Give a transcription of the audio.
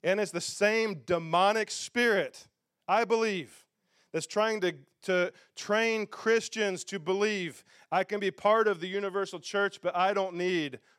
And it's the same demonic spirit, I believe, that's trying to, to train Christians to believe I can be part of the universal church, but I don't need